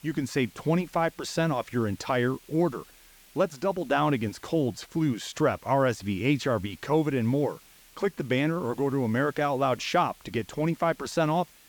you can save 25% off your entire order. Let's double down against colds, flus, strep, RSV, HRV, COVID, and more. Click the banner or go to America Out Loud shop to get 25% off